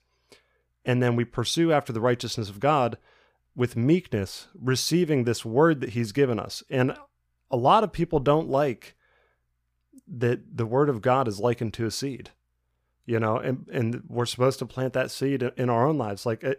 And then we pursue after the righteousness of God with meekness, receiving this word that he's given us. And a lot of people don't like that the word of God is likened to a seed. You know, and, and we're supposed to plant that seed in our own lives. Like it,